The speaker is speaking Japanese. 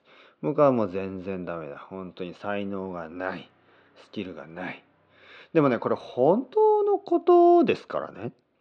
僕はもう全然ダメだ本当に才能がないスキルがないでもねこれ本当のことですからね